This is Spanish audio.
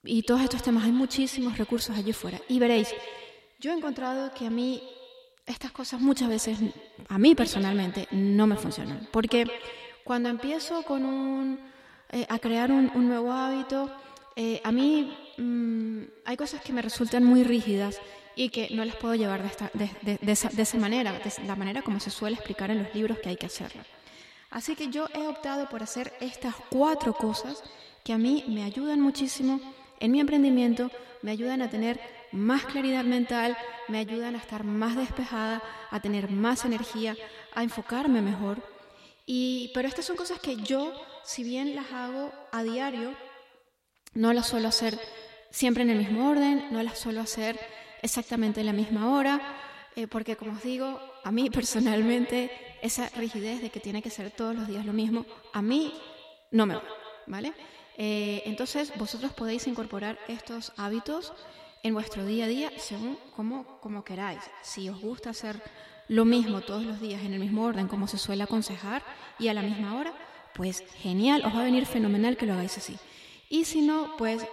y todos estos temas, hay muchísimos recursos allí fuera. Y veréis, yo he encontrado que a mí estas cosas muchas veces, a mí personalmente, no me funcionan. Porque cuando empiezo con un, eh, a crear un, un nuevo hábito, eh, a mí mmm, hay cosas que me resultan muy rígidas y que no las puedo llevar de, esta, de, de, de, esa, de esa manera, de la manera como se suele explicar en los libros que hay que hacerlo. Así que yo he optado por hacer estas cuatro cosas que a mí me ayudan muchísimo en mi emprendimiento, me ayudan a tener más claridad mental, me ayudan a estar más despejada, a tener más energía, a enfocarme mejor. Y pero estas son cosas que yo, si bien las hago a diario, no las suelo hacer siempre en el mismo orden, no las suelo hacer exactamente en la misma hora, eh, porque como os digo. A mí personalmente esa rigidez de que tiene que ser todos los días lo mismo, a mí no me va. ¿vale? Eh, entonces, vosotros podéis incorporar estos hábitos en vuestro día a día según como queráis. Si os gusta hacer lo mismo todos los días en el mismo orden como se suele aconsejar y a la misma hora, pues genial, os va a venir fenomenal que lo hagáis así. Y si no, pues